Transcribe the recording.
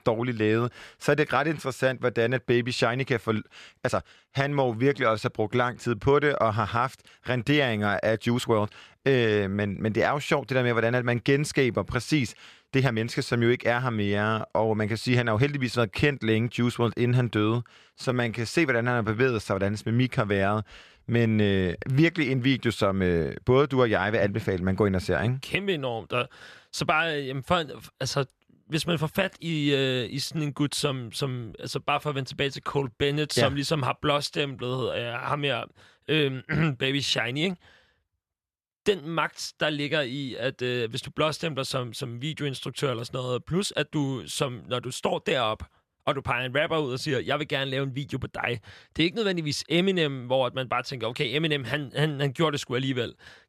dårligt lavet. Så er det ret interessant, hvordan at Baby Shiny kan få, altså han må virkelig også have brugt lang tid på det, og har haft renderinger af Juice WRLD. Øh, men, men det er jo sjovt, det der med, hvordan man genskaber præcis... Det her menneske, som jo ikke er her mere, og man kan sige, at han er jo heldigvis været kendt længe, Juice WRLD, inden han døde. Så man kan se, hvordan han har bevæget sig, og hvordan hans mimik har været. Men øh, virkelig en video, som øh, både du og jeg vil anbefale, at man går ind og ser. Ikke? Kæmpe enormt. Og så bare, jamen, for, altså hvis man får fat i, øh, i sådan en gut, som, som altså bare for at vende tilbage til Cole Bennett, ja. som ligesom har blåstemplet, og har mere øh, baby shiny, ikke? den magt, der ligger i, at øh, hvis du blåstempler som, som videoinstruktør eller sådan noget, plus at du, som, når du står derop og du peger en rapper ud og siger, jeg vil gerne lave en video på dig. Det er ikke nødvendigvis Eminem, hvor at man bare tænker, okay, Eminem, han, han, han, gjorde det sgu alligevel.